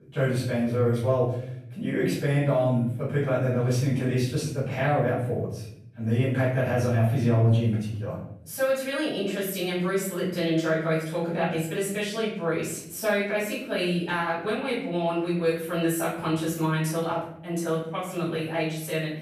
Joe Dispenza as well? Can you expand on, for people out there that are listening to this, just the power of our thoughts and the impact that has on our physiology in particular? So it's really interesting, and Bruce Lipton and Joe both talk about this, but especially Bruce. So basically uh, when we're born, we work from the subconscious mind till up until approximately age seven.